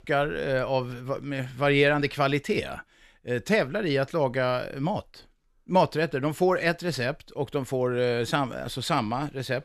äh, av med varierande kvalitet äh, tävlar i att laga mat. Maträtter, de får ett recept och de får äh, sam- alltså samma